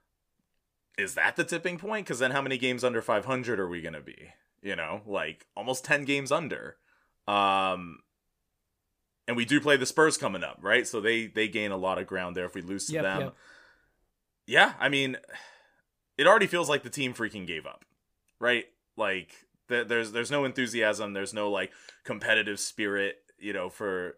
is that the tipping point? Cause then how many games under 500 are we going to be, you know, like almost 10 games under, um, and we do play the Spurs coming up. Right. So they, they gain a lot of ground there if we lose to yep, them. Yep. Yeah. I mean, it already feels like the team freaking gave up. Right. Like there's there's no enthusiasm there's no like competitive spirit you know for